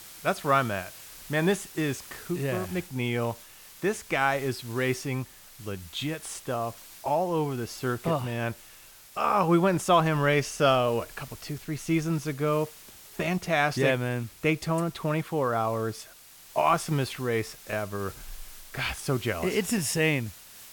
That's where I'm at, man. This is Cooper yeah. McNeil. This guy is racing legit stuff all over the circuit, oh. man. Oh, we went and saw him race uh, what, a couple, two, three seasons ago. Fantastic, yeah, man. Daytona 24 hours. Awesomest race ever. God, so jealous. It's insane.